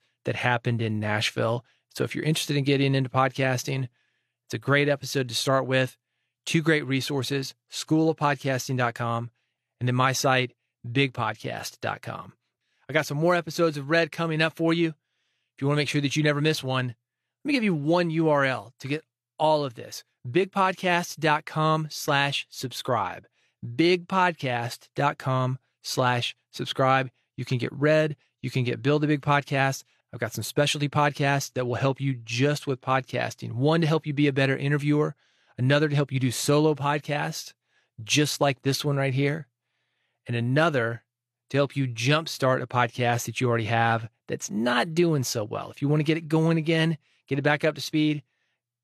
that happened in Nashville. So if you're interested in getting into podcasting, it's a great episode to start with two great resources schoolofpodcasting.com and then my site bigpodcast.com i got some more episodes of red coming up for you if you want to make sure that you never miss one let me give you one url to get all of this bigpodcast.com slash subscribe bigpodcast.com slash subscribe you can get red you can get build a big podcast i've got some specialty podcasts that will help you just with podcasting one to help you be a better interviewer Another to help you do solo podcasts, just like this one right here. And another to help you jumpstart a podcast that you already have that's not doing so well. If you want to get it going again, get it back up to speed,